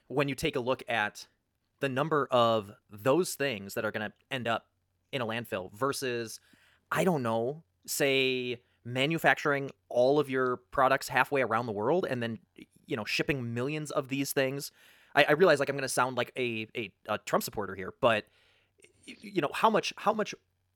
when you take a look at the number of those things that are going to End up in a landfill versus I don't know, say manufacturing all of your products halfway around the world and then you know shipping millions of these things. I, I realize like I'm gonna sound like a a, a Trump supporter here, but you, you know how much how much